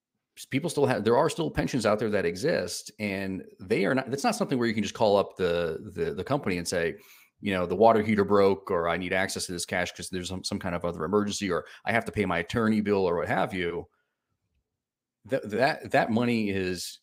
people still have there are still pensions out there that exist and they are not that's not something where you can just call up the the, the company and say you know the water heater broke or i need access to this cash because there's some, some kind of other emergency or i have to pay my attorney bill or what have you Th- that that money is